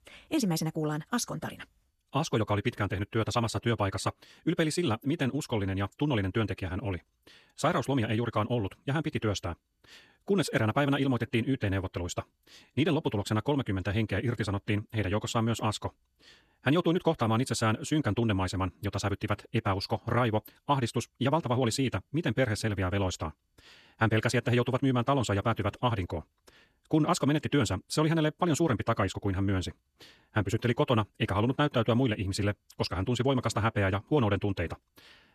Ensimmäisenä kuullaan Askon tarina. Asko, joka oli pitkään tehnyt työtä samassa työpaikassa, ylpeili sillä, miten uskollinen ja tunnollinen työntekijä hän oli. Sairauslomia ei juurikaan ollut, ja hän piti työstää kunnes eräänä päivänä ilmoitettiin YT-neuvotteluista. Niiden lopputuloksena 30 henkeä irtisanottiin, heidän joukossaan myös Asko. Hän joutui nyt kohtaamaan itsessään synkän tunnemaiseman, jota sävyttivät epäusko, raivo, ahdistus ja valtava huoli siitä, miten perhe selviää veloistaan. Hän pelkäsi, että he joutuvat myymään talonsa ja päätyvät ahdinkoon. Kun Asko menetti työnsä, se oli hänelle paljon suurempi takaisko kuin hän myönsi. Hän pysytteli kotona eikä halunnut näyttäytyä muille ihmisille, koska hän tunsi voimakasta häpeää ja huonouden tunteita.